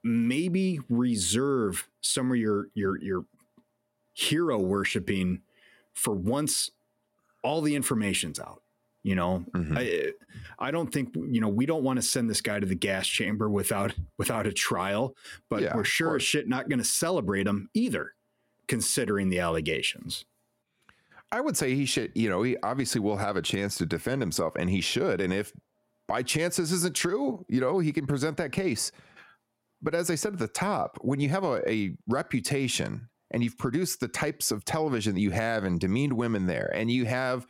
Maybe reserve some of your your your hero worshipping for once all the information's out. You know, mm-hmm. I I don't think you know we don't want to send this guy to the gas chamber without without a trial. But yeah, we're sure as shit not going to celebrate him either, considering the allegations. I would say he should. You know, he obviously will have a chance to defend himself, and he should. And if by chance this isn't true, you know, he can present that case. But as I said at the top, when you have a, a reputation and you've produced the types of television that you have and demeaned women there, and you have